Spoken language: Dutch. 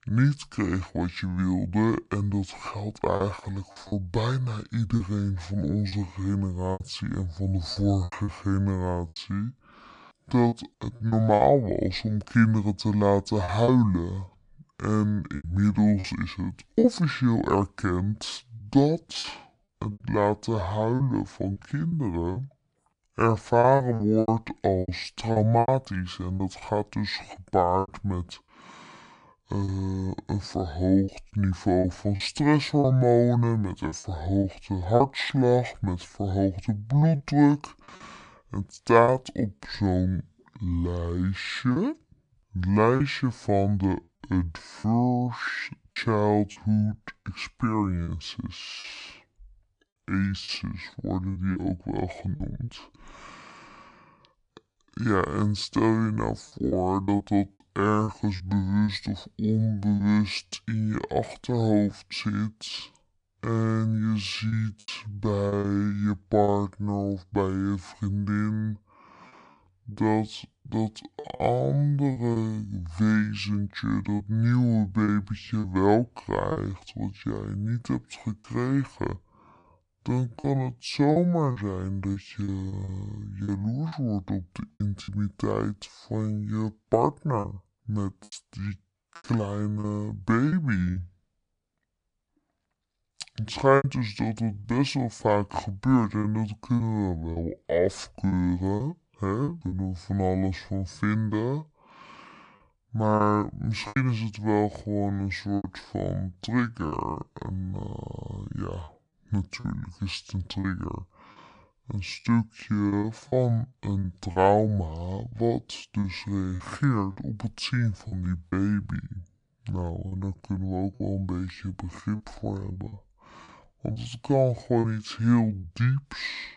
niet kreeg wat je wilde, en dat geldt eigenlijk voor bijna iedereen van onze generatie en van de vorige generatie, dat het normaal was om kinderen te laten huilen. En inmiddels is het officieel erkend dat het laten huilen van kinderen ervaren wordt als traumatisch. En dat gaat dus gepaard met. Uh, een verhoogd niveau van stresshormonen, met een verhoogde hartslag, met verhoogde bloeddruk. En het staat op zo'n lijstje. Het lijstje van de Adverse Childhood Experiences. ACE's worden die ook wel genoemd. Ja, en stel je nou voor dat dat ergens bewust of onbewust in je achterhoofd zit. en je ziet bij je partner of bij je vriendin. dat dat andere wezentje, dat nieuwe babytje, wel krijgt wat jij niet hebt gekregen. Dan kan het zomaar zijn dat je jaloers wordt op de intimiteit van je partner met die kleine baby. Het schijnt dus dat het best wel vaak gebeurt. En dat kunnen we wel afkeuren. Hè? Kunnen we van alles van vinden. Maar misschien is het wel gewoon een soort van trigger. En, uh, ja, natuurlijk is het een trigger: een stukje van een trauma, wat dus reageert op het zien van die baby. Nou, en daar kunnen we ook wel een beetje begrip voor hebben. Want het kan gewoon iets heel dieps.